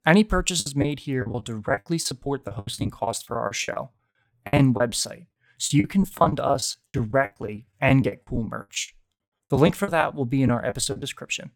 Any purchases made here will directly support the hosting cost for our show and website, so you can fund us directly and get cool merch. The link for that will be in our episode description.